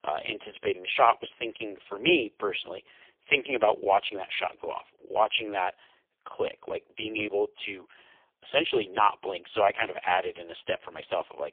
uh, anticipating the shot was thinking for me personally thinking about watching that shot go off watching that click like being able to essentially not blink so i kind of added in a step for myself of